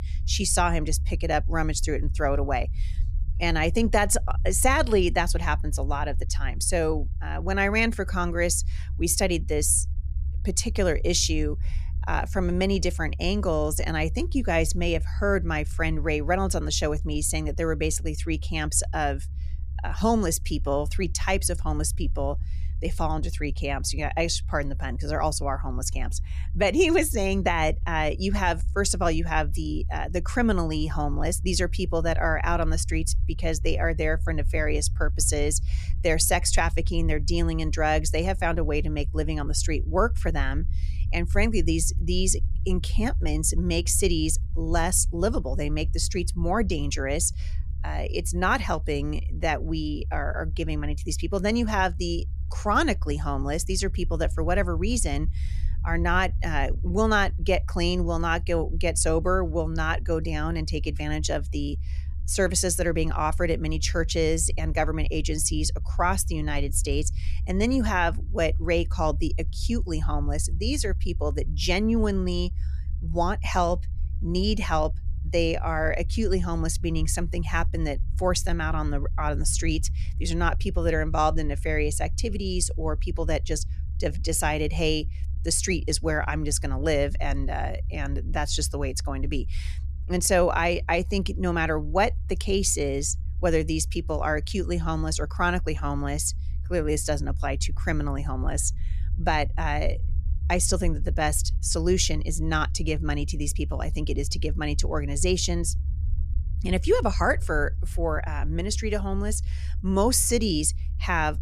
she saw him just pick it up, rummage through it, and throw it away. And I think that's sadly, that's what happens a lot of the time. So uh, when I ran for Congress, we studied this particular issue uh, from many different angles. And I think you guys may have heard my friend Ray Reynolds on the show with me saying that there were basically three camps of, uh, homeless people, three types of homeless people, they fall into three camps. You got know, I should pardon the pun because there are also our homeless camps. But he was saying that uh, you have, first of all, you have the uh, the criminally homeless. These are people that are out on the streets because they are there for nefarious purposes. They're sex trafficking. They're dealing in drugs. They have found a way to make living on the street work for them. And frankly, these these encampments make cities less livable. They make the streets more dangerous. Uh, it's not helping that we are, are giving money to these people. Then you have the chronically homeless. these are people that for whatever reason are not uh, will not get clean, will not go get sober, will not go down and take advantage of the services that are being offered at many churches and government agencies across the United States. And then you have what Ray called the acutely homeless. These are people that genuinely want help, need help, they are acutely homeless, meaning something happened that forced them out on the out on the streets. These are not people that are involved in nefarious activities or people that just have decided, "Hey, the street is where I'm just going to live," and uh, and that's just the way it's going to be. And so I I think no matter what the case is, whether these people are acutely homeless or chronically homeless, clearly this doesn't apply to criminally homeless, but. Uh, I still think that the best solution is not to give money to these people. I think it is to give money to organizations. And if you have a heart for for uh, ministry to homeless, most cities have